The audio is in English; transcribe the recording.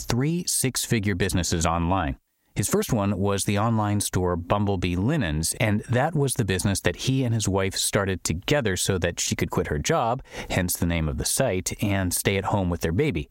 three six figure businesses online. His first one was the online store Bumblebee Linens, and that was the business that he and his wife started together so that she could quit her job, hence the name of the site, and stay at home with their baby.